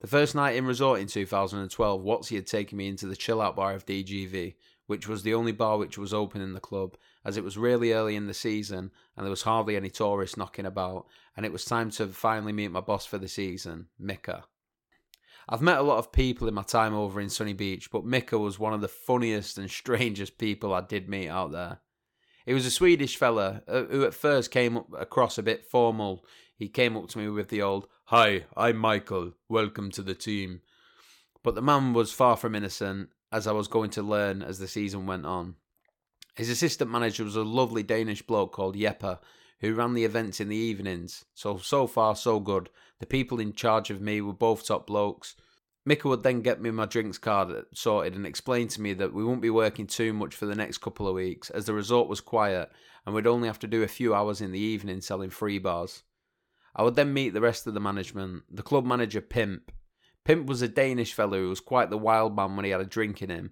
The first night in resort in 2012, Wattsie had taken me into the chill out bar of DGV, which was the only bar which was open in the club, as it was really early in the season and there was hardly any tourists knocking about. And it was time to finally meet my boss for the season, Micka. I've met a lot of people in my time over in Sunny Beach, but Mika was one of the funniest and strangest people I did meet out there. He was a Swedish fella uh, who at first came up across a bit formal. He came up to me with the old, Hi, I'm Michael. Welcome to the team. But the man was far from innocent, as I was going to learn as the season went on. His assistant manager was a lovely Danish bloke called Jeppe. Who ran the events in the evenings? So, so far, so good. The people in charge of me were both top blokes. Mika would then get me my drinks card sorted and explain to me that we wouldn't be working too much for the next couple of weeks as the resort was quiet and we'd only have to do a few hours in the evening selling free bars. I would then meet the rest of the management, the club manager Pimp. Pimp was a Danish fellow who was quite the wild man when he had a drink in him,